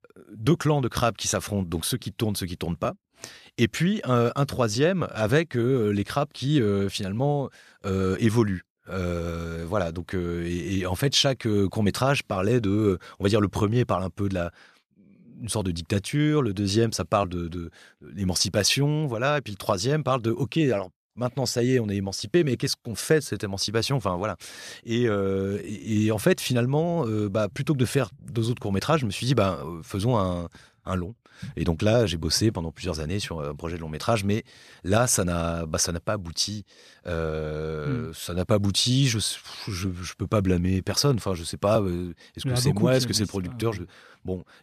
deux clans de crabes qui s'affrontent, donc ceux qui tournent, ceux qui ne tournent pas et puis un, un troisième avec euh, les crapes qui euh, finalement euh, évoluent euh, voilà donc euh, et, et en fait chaque court métrage parlait de on va dire le premier parle un peu de la une sorte de dictature le deuxième ça parle de, de, de l'émancipation voilà et puis le troisième parle de ok alors maintenant ça y est on est émancipé mais qu'est ce qu'on fait cette émancipation enfin voilà et, euh, et, et en fait finalement euh, bah, plutôt que de faire deux autres courts métrages je me suis dit bah, faisons un un long et donc là j'ai bossé pendant plusieurs années sur un projet de long métrage mais là ça n'a bah, ça n'a pas abouti euh, mm. ça n'a pas abouti je, je, je peux pas blâmer personne enfin je sais pas est ce que là, c'est coup, moi est ce que, je est-ce que c'est le producteur pas, ouais. je, Bon,